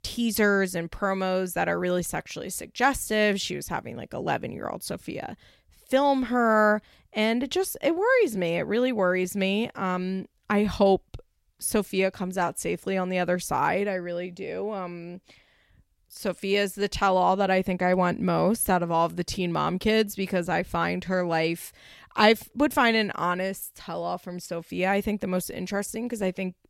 teasers and promos that are really sexually suggestive. She was having like 11 year old Sophia. Film her and it just it worries me, it really worries me. Um, I hope Sophia comes out safely on the other side, I really do. Um, Sophia is the tell all that I think I want most out of all of the teen mom kids because I find her life I f- would find an honest tell all from Sophia, I think, the most interesting because I think